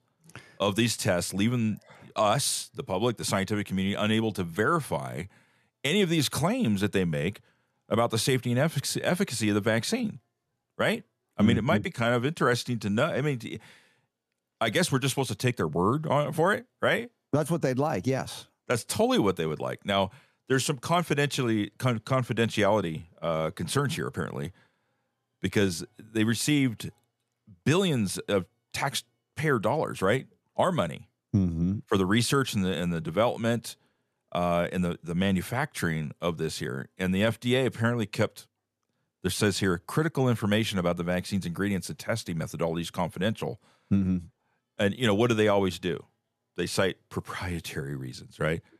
of these tests, leaving us, the public, the scientific community, unable to verify. Any of these claims that they make about the safety and efficacy of the vaccine, right? I mean, mm-hmm. it might be kind of interesting to know. I mean, I guess we're just supposed to take their word on it for it, right? That's what they'd like, yes. That's totally what they would like. Now, there's some con- confidentiality uh, concerns here, apparently, because they received billions of taxpayer dollars, right? Our money mm-hmm. for the research and the, and the development in uh, the the manufacturing of this here, and the FDA apparently kept, there says here, critical information about the vaccine's ingredients and testing methodologies confidential. Mm-hmm. And you know what do they always do? They cite proprietary reasons, right?